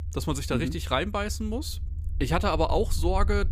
dass man sich da mhm. richtig reinbeißen muss. Ich hatte aber auch Sorge,